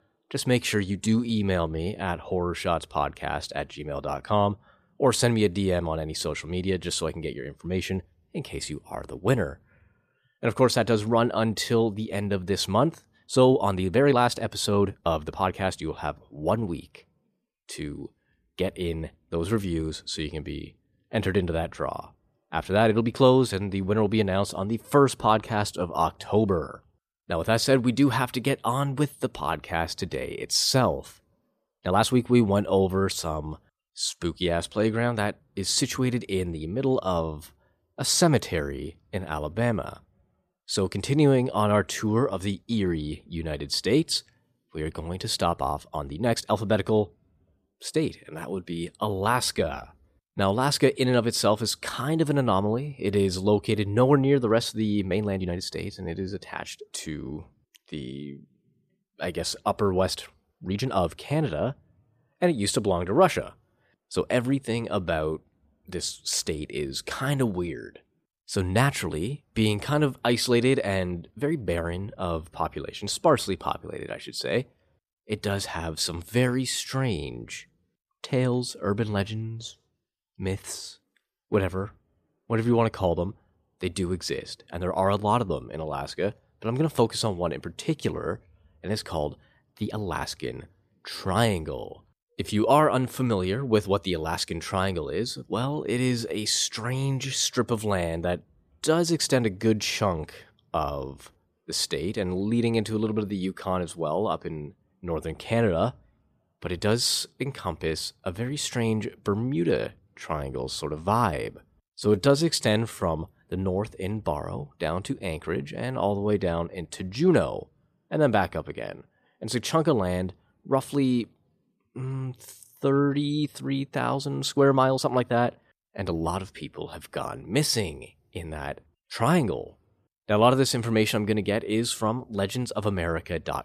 Just make sure you do email me at horrorshotspodcast at gmail.com or send me a DM on any social media just so I can get your information in case you are the winner. And of course that does run until the end of this month. So, on the very last episode of the podcast, you will have one week to get in those reviews so you can be entered into that draw. After that, it'll be closed and the winner will be announced on the first podcast of October. Now, with that said, we do have to get on with the podcast today itself. Now, last week we went over some spooky ass playground that is situated in the middle of a cemetery in Alabama so continuing on our tour of the erie united states we are going to stop off on the next alphabetical state and that would be alaska now alaska in and of itself is kind of an anomaly it is located nowhere near the rest of the mainland united states and it is attached to the i guess upper west region of canada and it used to belong to russia so everything about this state is kind of weird so, naturally, being kind of isolated and very barren of population, sparsely populated, I should say, it does have some very strange tales, urban legends, myths, whatever. Whatever you want to call them, they do exist. And there are a lot of them in Alaska, but I'm going to focus on one in particular, and it's called the Alaskan Triangle. If you are unfamiliar with what the Alaskan Triangle is, well, it is a strange strip of land that does extend a good chunk of the state and leading into a little bit of the Yukon as well, up in northern Canada. But it does encompass a very strange Bermuda triangle sort of vibe. So it does extend from the north in Barrow, down to Anchorage, and all the way down into Juneau, and then back up again. And it's a chunk of land, roughly Mm, 33,000 square miles, something like that. And a lot of people have gone missing in that triangle. Now, a lot of this information I'm going to get is from